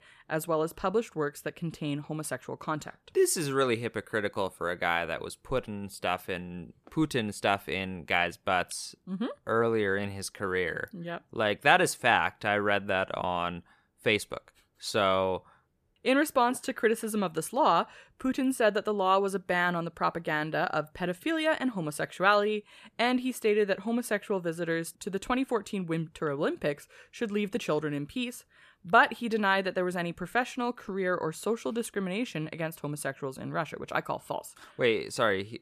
as well as published works that contain homosexual contact. This is really hypocritical for a guy that was putting stuff in... Putin stuff in guys' butts mm-hmm. earlier in his career. Yep. Like, that is fact. I read that on Facebook. So... In response to criticism of this law, Putin said that the law was a ban on the propaganda of pedophilia and homosexuality, and he stated that homosexual visitors to the 2014 Winter Olympics should leave the children in peace, but he denied that there was any professional, career, or social discrimination against homosexuals in Russia, which I call false. Wait, sorry. He,